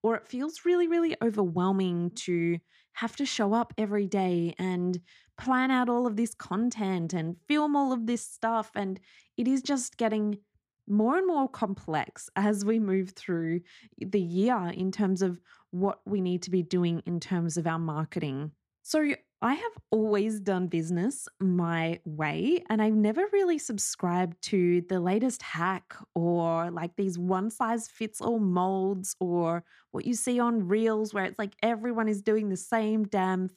or it feels really really overwhelming to have to show up every day and plan out all of this content and film all of this stuff and it is just getting more and more complex as we move through the year in terms of what we need to be doing in terms of our marketing so I have always done business my way, and I've never really subscribed to the latest hack or like these one size fits all molds or what you see on reels where it's like everyone is doing the same damn